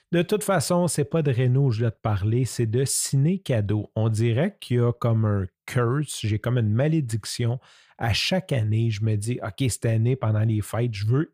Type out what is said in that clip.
De toute façon, ce n'est pas de Renault je vais te parler, c'est de ciné cadeau. On dirait qu'il y a comme un curse, j'ai comme une malédiction. À chaque année, je me dis, OK, cette année, pendant les fêtes, je veux